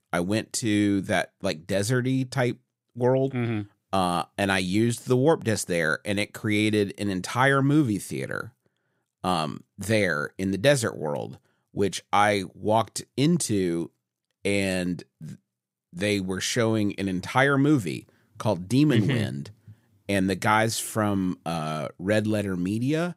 I went to that like deserty type world, mm-hmm. uh, and I used the warp disc there, and it created an entire movie theater um, there in the desert world, which I walked into, and they were showing an entire movie called Demon mm-hmm. Wind, and the guys from uh, Red Letter Media